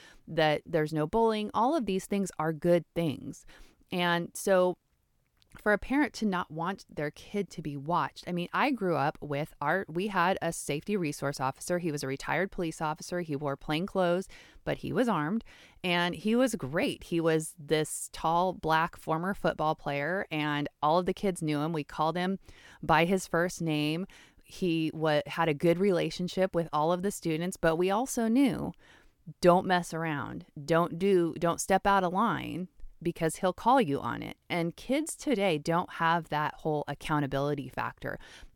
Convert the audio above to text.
that there's no bullying, all of these things are good things. And so for a parent to not want their kid to be watched. I mean, I grew up with our we had a safety resource officer. He was a retired police officer. He wore plain clothes, but he was armed, and he was great. He was this tall black former football player, and all of the kids knew him. We called him by his first name. He w- had a good relationship with all of the students, but we also knew don't mess around. Don't do don't step out of line. Because he'll call you on it. And kids today don't have that whole accountability factor